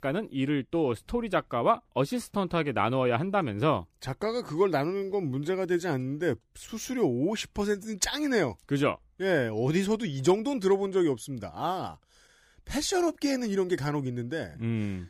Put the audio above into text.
이를 또 스토리 작가와 어시스턴트하게 나누어야 한다"면서 "작가가 그걸 나누는 건 문제가 되지 않는데 수수료 50%는 짱이네요 그죠? 예, 어디서도 이 정도는 들어본 적이 없습니다. 아, 패션 업계에는 이런 게 간혹 있는데, 음.